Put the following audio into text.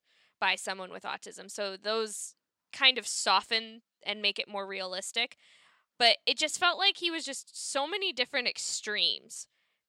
by someone with autism. So those kind of soften and make it more realistic but it just felt like he was just so many different extremes